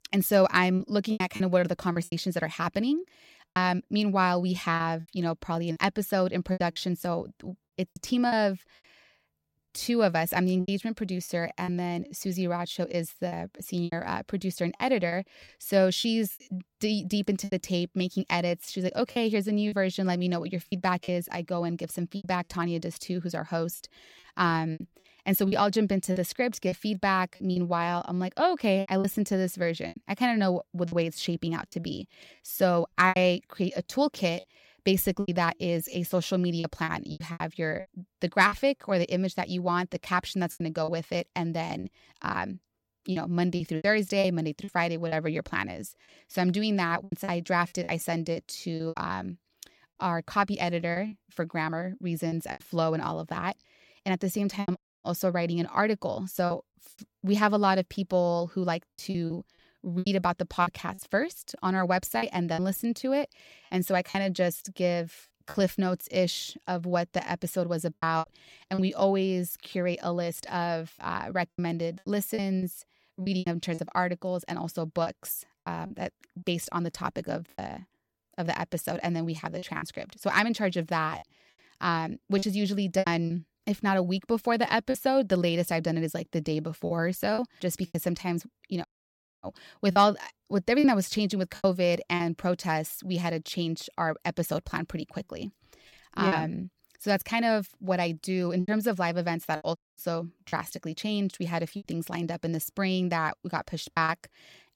and so I'm looking at kind of what are the conversations that are happening. Um, meanwhile, we have, you know, probably an episode in production. So it's a team of. Two of us. I'm the engagement producer, and then Susie Rocho is the senior uh, producer and editor. So she's d- deep into the tape making edits. She's like, okay, here's a new version. Let me know what your feedback is. I go and give some feedback. Tanya does too, who's our host. Um, and so we all jump into the script, give feedback. Meanwhile, I'm like, oh, okay, I listen to this version. I kind of know what, what the way it's shaping out to be. So I create a toolkit basically that is a social media plan you have your the graphic or the image that you want the caption that's going to go with it and then um, you know monday through thursday monday through friday whatever your plan is so i'm doing that once i draft it i send it to um, our copy editor for grammar reasons and flow and all of that and at the same time i'm also writing an article so f- we have a lot of people who like to read about the podcast first on our website and then listen to it and so i kind of just give cliff notes-ish of what the episode was about and we always curate a list of uh, recommended listens reading in terms of articles and also books um, that based on the topic of the of the episode and then we have the transcript so i'm in charge of that um, which is usually done if not a week before the episode the latest i've done it is like the day before or so just because sometimes you know with all with everything that was changing with covid and protests we had to change our episode plan pretty quickly yeah. um so that's kind of what i do in terms of live events that also drastically changed we had a few things lined up in the spring that we got pushed back